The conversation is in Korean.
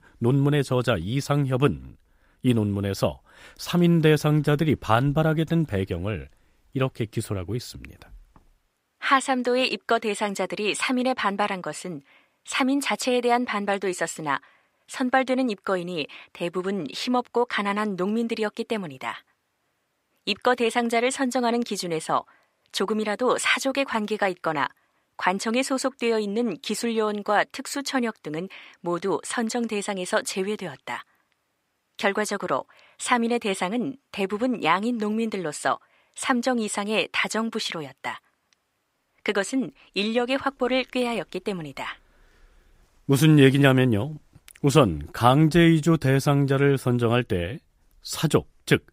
논문의 저자 이상협은 이 논문에서 사민 대상자들이 반발하게 된 배경을 이렇게 기소라 하고 있습니다. 하삼도의 입거 대상자들이 3인에 반발한 것은 3인 자체에 대한 반발도 있었으나 선발되는 입거인이 대부분 힘없고 가난한 농민들이었기 때문이다. 입거 대상자를 선정하는 기준에서 조금이라도 사족의 관계가 있거나 관청에 소속되어 있는 기술요원과 특수천역 등은 모두 선정 대상에서 제외되었다. 결과적으로 3인의 대상은 대부분 양인 농민들로서 3정 이상의 다정부시로였다. 그것은 인력의 확보를 꾀하였기 때문이다. 무슨 얘기냐면요. 우선 강제이조 대상자를 선정할 때 사족, 즉